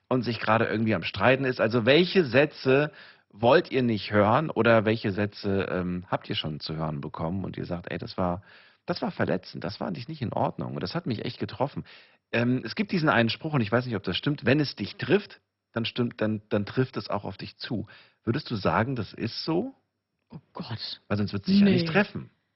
und sich gerade irgendwie am Streiten ist. Also welche Sätze wollt ihr nicht hören oder welche Sätze ähm, habt ihr schon zu hören bekommen und ihr sagt, ey, das war, das war verletzend, das war eigentlich nicht in Ordnung und das hat mich echt getroffen. Ähm, es gibt diesen einen Spruch und ich weiß nicht, ob das stimmt. Wenn es dich trifft, dann stimmt, dann, dann trifft es auch auf dich zu. Würdest du sagen, das ist so? Oh Gott! Also sonst wird es nee. sicher nicht treffen.